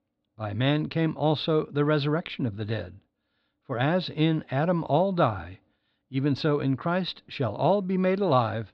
by man came also the resurrection of the dead. For as in Adam all die, even so in Christ shall all be made alive.